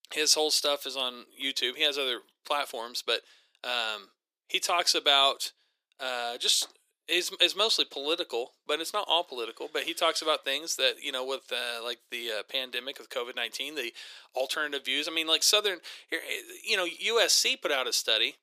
His whole stuff is on YouTube. He has other platforms, but um he talks about uh just is is mostly political, but it's not all political. But he talks about things that you know with uh, like the uh, pandemic with COVID nineteen, the alternative views. I mean, like Southern, you know, USC put out a study.